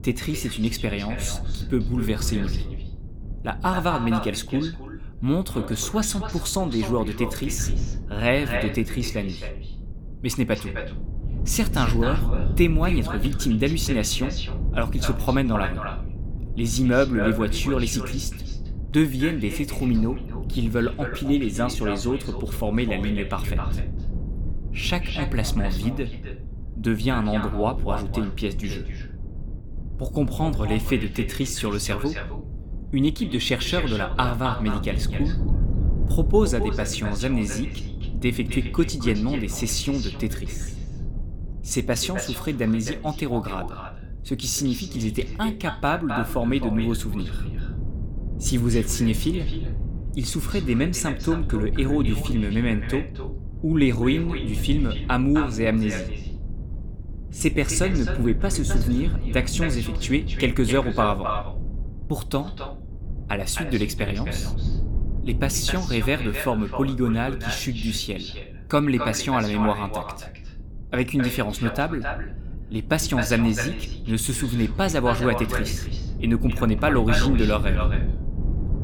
Tetris est une expérience qui peut bouleverser une vie. La Harvard Medical School montre que 60% des joueurs de Tetris rêvent de Tetris la nuit. Mais ce n'est pas tout. Certains joueurs témoignent être victimes d'hallucinations alors qu'ils se promènent dans la rue. Les immeubles, les voitures, les cyclistes deviennent des Tetromino qu'ils veulent empiler les uns sur les autres pour former la ligne parfaite. Chaque emplacement vide devient un endroit pour ajouter une pièce du jeu. Pour comprendre l'effet de Tetris sur le cerveau, une équipe de chercheurs de la Harvard Medical School propose à des patients amnésiques d'effectuer quotidiennement des sessions de Tetris. Ces patients souffraient d'amnésie entérograde, ce qui signifie qu'ils étaient incapables de former de nouveaux souvenirs. Si vous êtes cinéphile, ils souffraient des mêmes symptômes que le héros du film Memento ou l'héroïne du film Amours et Amnésie. Ces personnes ne pouvaient pas se souvenir d'actions effectuées quelques heures auparavant. Pourtant, à la suite de l'expérience, les patients rêvèrent de formes polygonales qui chutent du ciel, comme les patients à la mémoire intacte. Avec une différence notable, les patients amnésiques ne se souvenaient pas avoir joué à Tetris et ne comprenaient pas l'origine de leurs rêves.